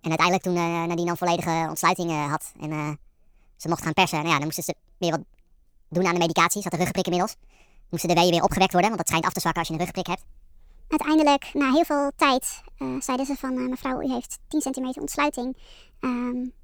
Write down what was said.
En uiteindelijk toen Nadine dan volledige ontsluiting had en ze mocht gaan persen. Nou ja, dan moesten ze weer wat doen aan de medicatie. Ze had een ruggeprik inmiddels. Dan moesten de weeën weer opgewekt worden, want dat schijnt af te zwakken als je een ruggeprik hebt. Uiteindelijk, na heel veel tijd, uh, zeiden ze van uh, mevrouw, u heeft 10 centimeter ontsluiting. Um,